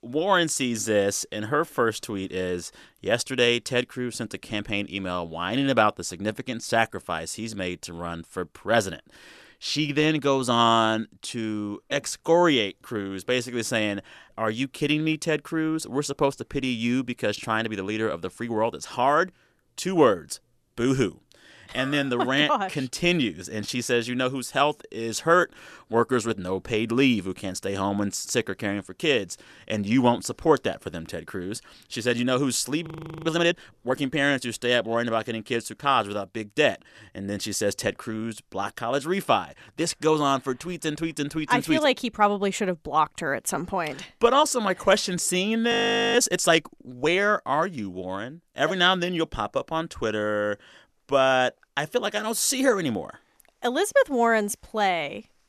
Warren sees this, and her first tweet is Yesterday, Ted Cruz sent a campaign email whining about the significant sacrifice he's made to run for president. She then goes on to excoriate Cruz, basically saying, Are you kidding me, Ted Cruz? We're supposed to pity you because trying to be the leader of the free world is hard. Two words, boo hoo. And then the oh rant gosh. continues. And she says, You know whose health is hurt? Workers with no paid leave who can't stay home when sick or caring for kids. And you won't support that for them, Ted Cruz. She said, You know whose sleep is limited? Working parents who stay up worrying about getting kids through college without big debt. And then she says, Ted Cruz blocked college refi. This goes on for tweets and tweets and tweets and I tweets. I feel like he probably should have blocked her at some point. But also, my question, seeing this, it's like, where are you, Warren? Every now and then you'll pop up on Twitter, but I feel like I don't see her anymore. Elizabeth Warren's play,